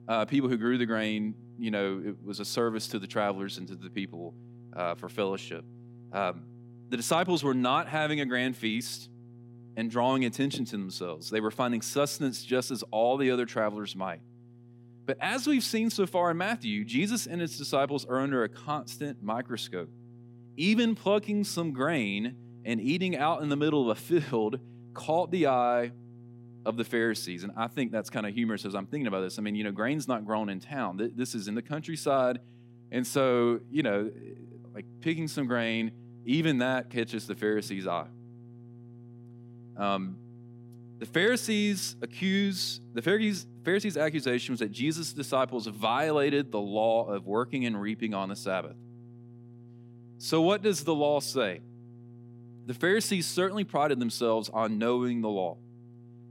uh, people who grew the grain, you know, it was a service to the travelers and to the people uh, for fellowship. Um, the disciples were not having a grand feast and drawing attention to themselves. They were finding sustenance just as all the other travelers might. But as we've seen so far in Matthew, Jesus and his disciples are under a constant microscope. Even plucking some grain and eating out in the middle of a field caught the eye of the Pharisees. And I think that's kind of humorous as I'm thinking about this. I mean, you know, grain's not grown in town, this is in the countryside. And so, you know, like picking some grain. Even that catches the Pharisees' eye. Um, the, Pharisees accuse, the, Pharisees, the Pharisees' accusation was that Jesus' disciples violated the law of working and reaping on the Sabbath. So what does the law say? The Pharisees certainly prided themselves on knowing the law.